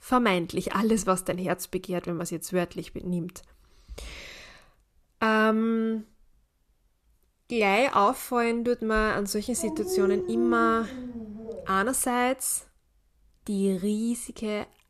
Vermeintlich alles, was dein Herz begehrt, wenn man es jetzt wörtlich nimmt. Ähm, gleich auffallen tut man an solchen Situationen immer einerseits die riesige